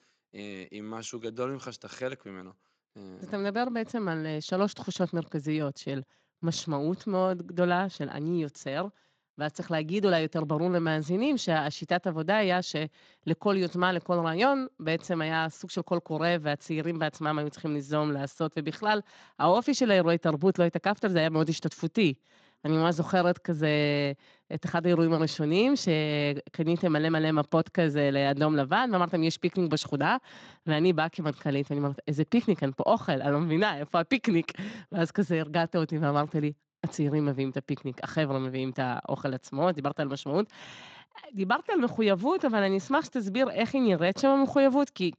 אה, עם משהו גדול ממך, שאתה חלק ממנו. אה... אז אתה מדבר בעצם על שלוש תחושות מרכזיות של משמעות מאוד גדולה, של אני יוצר. ואז צריך להגיד אולי יותר ברור למאזינים שהשיטת עבודה היה שלכל יוזמה, לכל רעיון, בעצם היה סוג של קול קורא והצעירים בעצמם היו צריכים ליזום, לעשות, ובכלל, האופי של האירועי תרבות לא התקפת על זה, היה מאוד השתתפותי. אני ממש זוכרת כזה את אחד האירועים הראשונים, שקניתם מלא מלא מפות כזה לאדום לבן, ואמרתם, יש פיקניק בשחונה, ואני באה כמנכ"לית, ואני אומרת, איזה פיקניק, אין פה אוכל, אני לא מבינה, איפה הפיקניק? ואז כזה הרגעת אותי ואמרת לי, הצעירים מביאים את הפיקניק, החבר'ה מביאים את האוכל עצמו, דיברת על משמעות. דיברת על מחויבות, אבל אני אשמח שתסביר איך היא נראית שם המחויבות, כי,